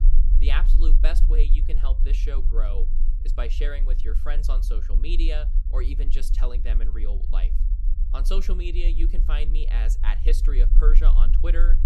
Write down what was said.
The absolute best way you can help this show grow is by sharing with your friends on social media, or even just telling them in real life. On social media, you can find me as at historyofpersia on Twitter,